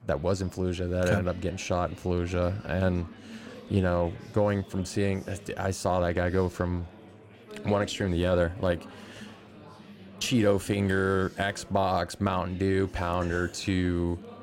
that was in fallujah that okay. ended up getting shot in fallujah and you know going from seeing i saw that guy go from one extreme the other like Cheeto finger Xbox Mountain Dew pounder to